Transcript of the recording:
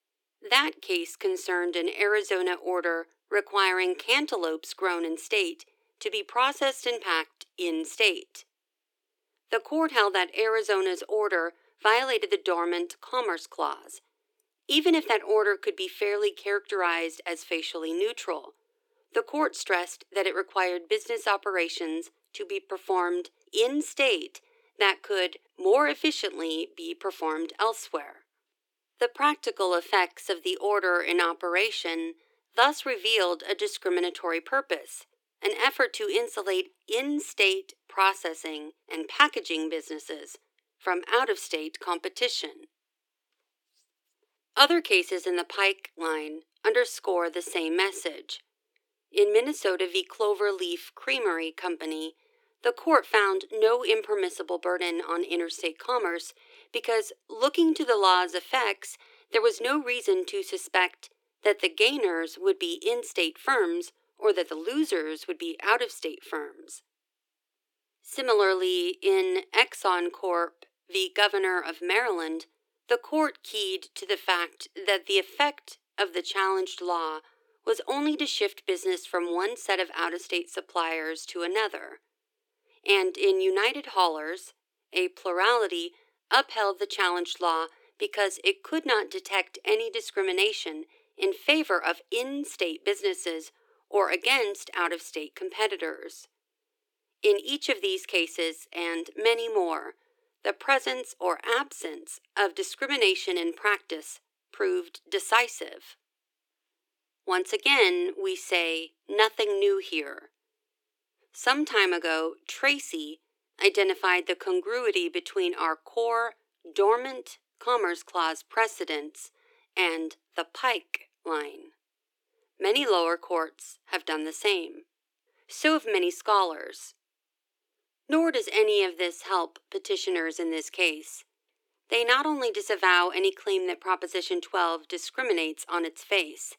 That case concerned an Arizona order requiring cantaloupes grown in state to be processed and packed in state. The court held that Arizona's order violated the Dormant Commerce Clause, even if that order could be fairly characterized as facially neutral. The court stressed that it required business operations to be performed in state that could more efficiently be performed elsewhere. The practical effects of the order in operation thus revealed a discriminatory purpose, an effort to insulate in state processing and packaging businesses from out of state competition. Other cases in the Pike Line underscore the same message in minnesota v clover leaf creamery company the court found no impermissible burden on interstate commerce because looking to the law's effects there was no reason to suspect that the gainers would be in-state firms or that the losers would be out-of-state firms similarly in exxon corp v governor of maryland the court keyed to the fact that the effect of the challenged law was only to shift business from one set of out-of-state suppliers to another and in united haulers a plurality upheld the challenge law because it could not detect any discrimination in favor of in-state businesses or against out-of-state competitors. in each of these cases and many more the presence or absence of discrimination in practice proved decisive. Once again, we say nothing new here. Some time ago, Tracy identified the congruity between our core, dormant Commerce Clause precedents and the Pike line. Many lower courts have done the same. So have many scholars. Nor does any of this help petitioners in this case. They not only disavow any claim that Proposition 12 discriminates on its face,